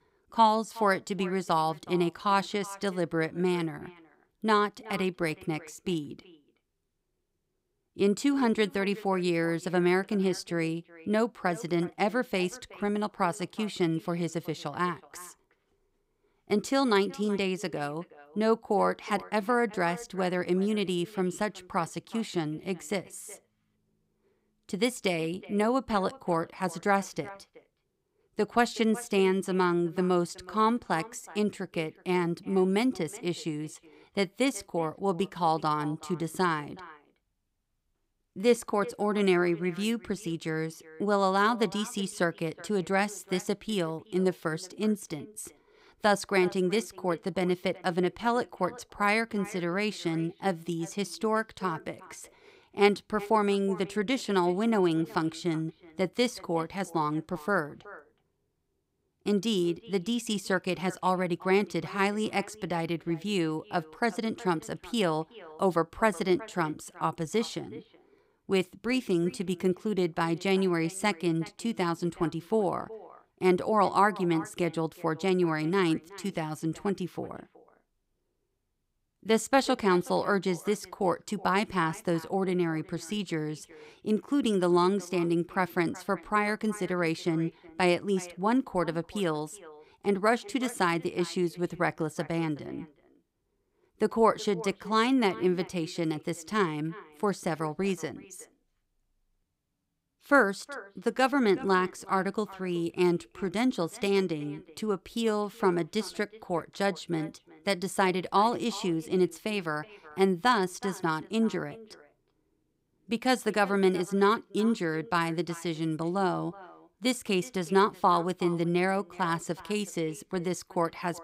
calls for it to be resolved in a cautious, deliberate manner, not at a breakneck speed. In 234 years of American history, no president ever faced criminal prosecution for his official acts. Until 19 days ago, no court had ever addressed whether immunity from such prosecution exists. To this day, no appellate court has addressed it. The question stands among the most complex, intricate, and momentous issues that this court will be called on to decide. This court's ordinary review procedures will allow the D.C. Circuit to address this appeal in the first instance, thus, granting this court the benefit of an appellate court's prior consideration of these historic topics and performing the traditional winnowing function that this court has long preferred indeed the dc circuit has already granted highly expedited review of president trump's appeal over president trump's opposition with briefing to be concluded by january 2, 2024 and oral argument scheduled for january 9, 2024 the special counsel urges this court to bypass those ordinary procedures including the long-standing preference for prior consideration by at least one court of appeals and rush to decide the issues with reckless abandon. The court should decline that invitation at this time for several reasons. First, the government lacks article 3 and prudential standing to appeal from a district court judgment. That decided all issues in its favor and thus does not injure it because the government is not injured by the decision below this case does not fall within the narrow class of cases where this court has